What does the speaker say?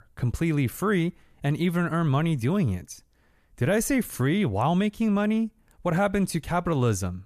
completely free, and even earn money doing it. Did I say free while making money? What happened to capitalism?